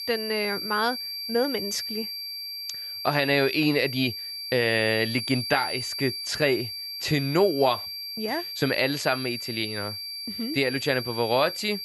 den meget medmenneskelig. Og han er jo en af de øh, legendariske tre tenorer, ja. som alle sammen er italiener. Mm-hmm. Det er Luciano Pavarotti,